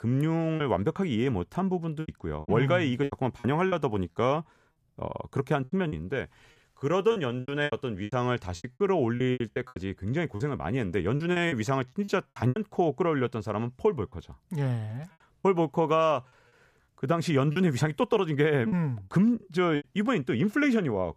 완벽하게 이해 못한 부분도 있고요. 월가의 음. 이익을 자꾸만 반영하려 하다 보니까 어~ 그렇게 한 측면이 있는데 그러던 연준의 어떤 위상을 다시 끌어올릴 때까지 굉장히 고생을 많이 했는데 연준의 위상을 진짜 단연코 끌어올렸던 사람은 폴 볼커죠 예. 폴 볼커가 그 당시 연준의 위상이 또 떨어진 게금 음. 저~ 이번에또 인플레이션이 와